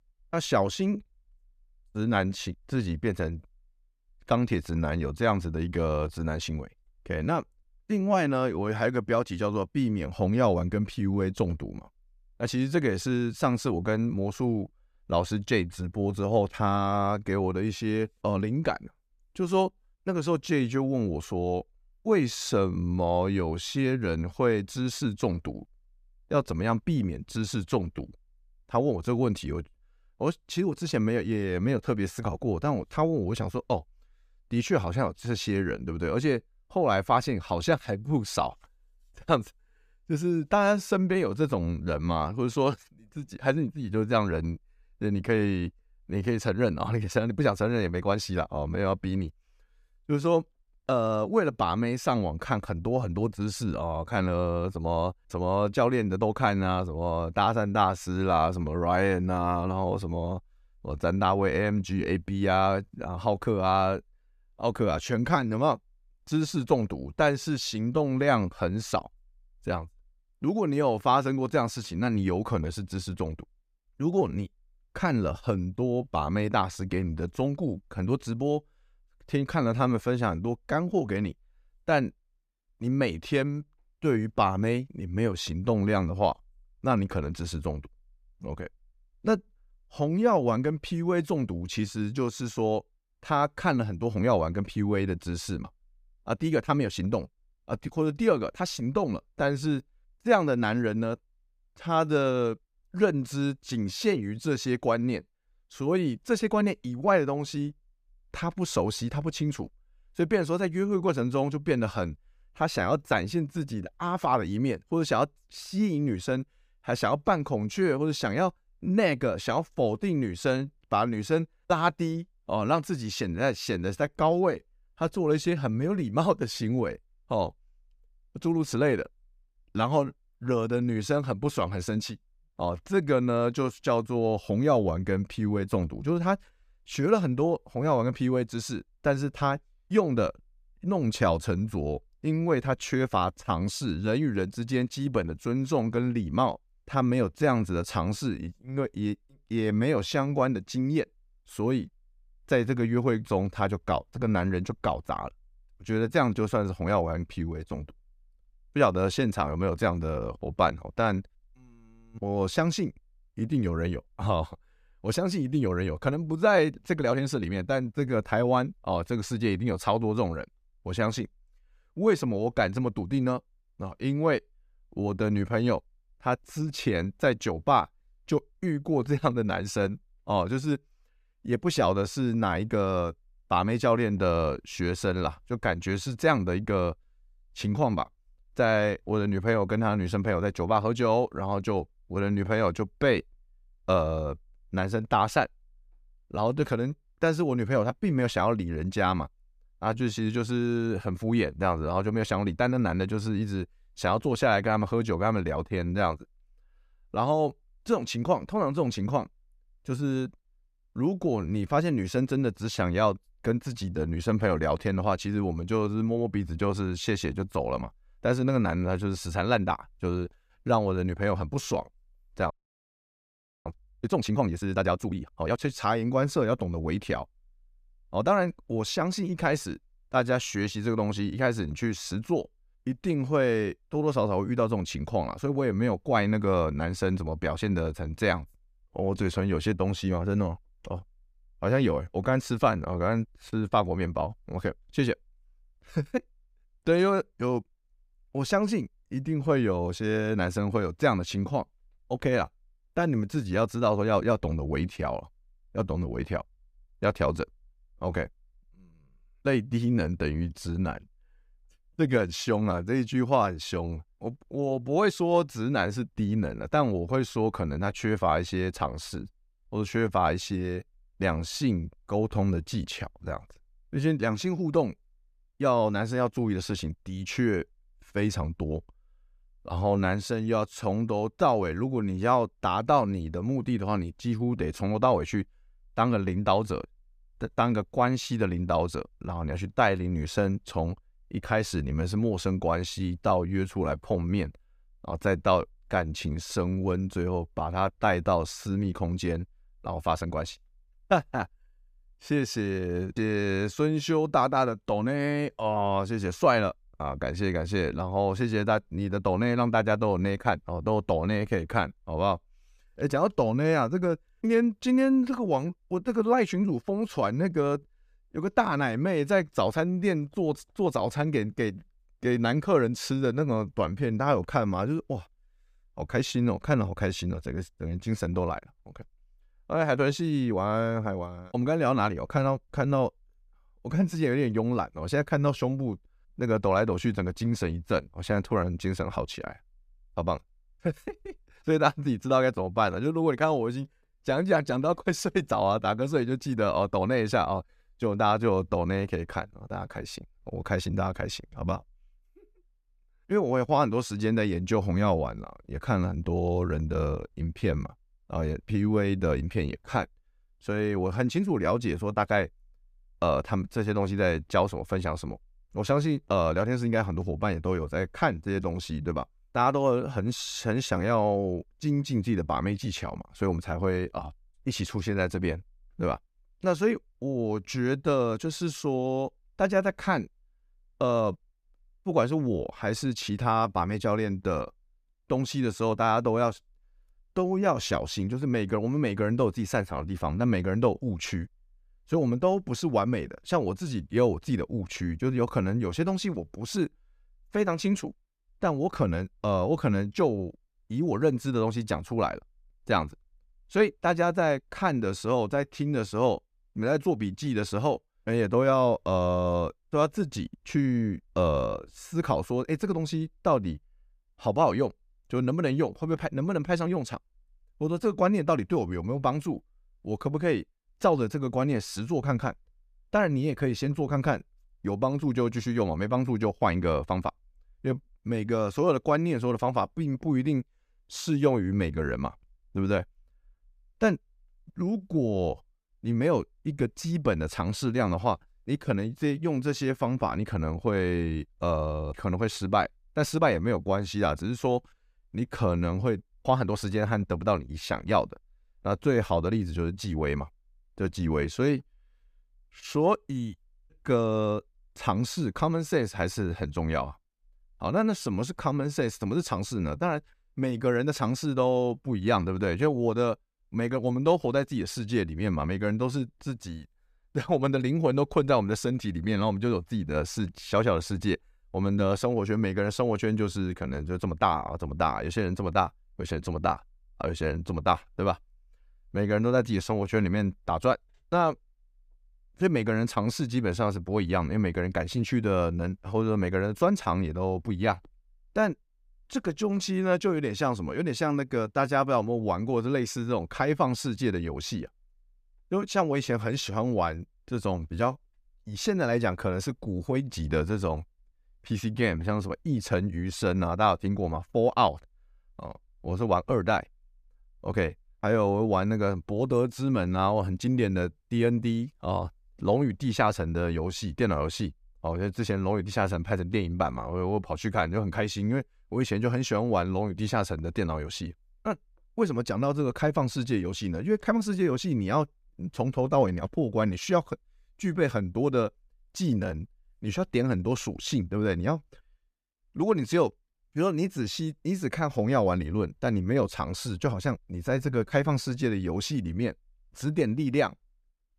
小心直男行自己变成钢铁直男，有这样子的一个直男行为。OK，那另外呢，我还有一个标题叫做“避免红药丸跟 p u a 中毒”嘛。那其实这个也是上次我跟魔术老师 J 直播之后，他给我的一些呃灵感，就是说那个时候 J 就问我说。为什么有些人会知识中毒？要怎么样避免知识中毒？他问我这个问题，我我、哦、其实我之前没有也没有特别思考过。但我他问我，我想说，哦，的确好像有这些人，对不对？而且后来发现好像还不少，这样子就是大家身边有这种人嘛，或者说你自己还是你自己就是这样人，你可以你可以承认啊，你可以承认、哦，你不想承认也没关系啦，哦，没有要逼你，就是说。呃，为了把妹，上网看很多很多知识啊，看了什么什么教练的都看啊，什么搭讪大师啦、啊，什么 Ryan 啊，然后什么我詹大卫 AMGAB 啊，然、啊、后浩克啊、奥克啊，全看，有没有知识中毒？但是行动量很少，这样子。如果你有发生过这样事情，那你有可能是知识中毒。如果你看了很多把妹大师给你的忠固很多直播。天看了他们分享很多干货给你，但你每天对于把妹你没有行动量的话，那你可能知识中毒。OK，那红药丸跟 PV 中毒其实就是说他看了很多红药丸跟 PV 的知识嘛。啊，第一个他没有行动啊，或者第二个他行动了，但是这样的男人呢，他的认知仅限于这些观念，所以这些观念以外的东西。他不熟悉，他不清楚，所以变成说在约会过程中就变得很，他想要展现自己的阿发的一面，或者想要吸引女生，还想要扮孔雀，或者想要那个想要否定女生，把女生拉低哦，让自己显得显得在高位，他做了一些很没有礼貌的行为哦，诸如此类的，然后惹的女生很不爽很生气哦，这个呢就是叫做红药丸跟 p V 中毒，就是他。学了很多红药丸跟 P V 知识，但是他用的弄巧成拙，因为他缺乏尝试人与人之间基本的尊重跟礼貌，他没有这样子的尝试，也因为也也没有相关的经验，所以在这个约会中他就搞这个男人就搞砸了。我觉得这样就算是红药丸 P V 中毒，不晓得现场有没有这样的伙伴哦，但嗯，我相信一定有人有哈。我相信一定有人有可能不在这个聊天室里面，但这个台湾哦，这个世界一定有超多这种人。我相信，为什么我敢这么笃定呢？那、哦、因为我的女朋友她之前在酒吧就遇过这样的男生哦，就是也不晓得是哪一个打妹教练的学生啦，就感觉是这样的一个情况吧。在我的女朋友跟她女生朋友在酒吧喝酒，然后就我的女朋友就被呃。男生搭讪，然后就可能，但是我女朋友她并没有想要理人家嘛，啊，就其实就是很敷衍这样子，然后就没有想要理。但那男的就是一直想要坐下来跟他们喝酒，跟他们聊天这样子。然后这种情况，通常这种情况，就是如果你发现女生真的只想要跟自己的女生朋友聊天的话，其实我们就是摸摸鼻子，就是谢谢就走了嘛。但是那个男的他就是死缠烂打，就是让我的女朋友很不爽这样子。欸、这种情况也是大家要注意，好、哦、要去察言观色，要懂得微调。哦，当然，我相信一开始大家学习这个东西，一开始你去实做，一定会多多少少会遇到这种情况啊，所以我也没有怪那个男生怎么表现的成这样、哦。我嘴唇有些东西吗？真的嗎？哦，好像有诶、欸。我刚刚吃饭的，我刚刚吃法国面包。OK，谢谢。对，有有，我相信一定会有些男生会有这样的情况。OK 啦。但你们自己要知道，说要要懂得微调，要懂得微调，要调整。OK，嗯，类低能等于直男，这个很凶啊！这一句话很凶。我我不会说直男是低能的、啊、但我会说可能他缺乏一些尝试，或者缺乏一些两性沟通的技巧这样子。那些两性互动，要男生要注意的事情的确非常多。然后男生要从头到尾，如果你要达到你的目的的话，你几乎得从头到尾去当个领导者，当个关系的领导者，然后你要去带领女生，从一开始你们是陌生关系到约出来碰面，然后再到感情升温，最后把它带到私密空间，然后发生关系。哈哈，谢谢谢,谢孙修大大的懂呢，哦，谢谢帅了。啊，感谢感谢，然后谢谢大你的抖内，让大家都有内看哦，都有抖内可以看，好不好？哎、欸，讲到抖内啊，这个今天今天这个网我这个赖群主疯传那个有个大奶妹在早餐店做做早餐给给给男客人吃的那个短片，大家有看吗？就是哇，好开心哦，看的好开心哦，整个整个人精神都来了。OK，哎，海豚戏玩，安海玩，我们刚刚聊到哪里哦？我看到看到，我看之前有点慵懒哦，我现在看到胸部。那个抖来抖去，整个精神一振。我现在突然精神好起来，好棒！所以大家自己知道该怎么办了、啊。就如果你看到我已经讲讲讲到快睡着啊，打瞌睡，就记得哦，抖那一下哦。就大家就抖那可以看，大家开心，我开心，大家开心，好不好？因为我会花很多时间在研究红药丸了、啊，也看了很多人的影片嘛，啊，也 P U A 的影片也看，所以我很清楚了解说大概呃他们这些东西在教什么，分享什么。我相信，呃，聊天室应该很多伙伴也都有在看这些东西，对吧？大家都很很想要精进自己的把妹技巧嘛，所以我们才会啊、呃、一起出现在这边，对吧？那所以我觉得就是说，大家在看，呃，不管是我还是其他把妹教练的东西的时候，大家都要都要小心，就是每个人我们每个人都有自己擅长的地方，但每个人都有误区。所以我们都不是完美的，像我自己也有我自己的误区，就是有可能有些东西我不是非常清楚，但我可能呃，我可能就以我认知的东西讲出来了，这样子。所以大家在看的时候，在听的时候，你们在做笔记的时候，也都要呃，都要自己去呃思考说，哎，这个东西到底好不好用，就能不能用，会不会派能不能派上用场？或者说这个观念到底对我們有没有帮助？我可不可以？照着这个观念实做看看，当然你也可以先做看看，有帮助就继续用嘛，没帮助就换一个方法。因为每个所有的观念、所有的方法，并不一定适用于每个人嘛，对不对？但如果你没有一个基本的尝试量的话，你可能这用这些方法，你可能会呃可能会失败，但失败也没有关系啊，只是说你可能会花很多时间和得不到你想要的。那最好的例子就是纪微嘛。的几位，所以所以个尝试，common sense 还是很重要啊。好，那那什么是 common sense？什么是尝试呢？当然，每个人的尝试都不一样，对不对？就我的每个，我们都活在自己的世界里面嘛。每个人都是自己，对，我们的灵魂都困在我们的身体里面，然后我们就有自己的世小小的世界。我们的生活圈，每个人生活圈就是可能就这么大啊，这么大。有些人这么大，有些人这么大啊，有些人这么大、啊，啊啊、对吧？每个人都在自己的生活圈里面打转，那所以每个人尝试基本上是不会一样的，因为每个人感兴趣的能，或者每个人的专长也都不一样。但这个中期呢，就有点像什么，有点像那个大家不知道我有们有玩过，这类似这种开放世界的游戏啊。因为像我以前很喜欢玩这种比较，以现在来讲可能是骨灰级的这种 PC game，像什么《一城余生》啊，大家有听过吗？Fallout，哦，我是玩二代，OK。还有我玩那个博德之门啊，我很经典的 D N D 啊，《龙与地下城》的游戏，电脑游戏哦，就之前《龙与地下城》拍成电影版嘛，我我跑去看就很开心，因为我以前就很喜欢玩《龙与地下城》的电脑游戏。那为什么讲到这个开放世界游戏呢？因为开放世界游戏你要从头到尾你要破关，你需要很具备很多的技能，你需要点很多属性，对不对？你要如果你只有比如说，你只吸，你只看红药丸理论，但你没有尝试，就好像你在这个开放世界的游戏里面，只点力量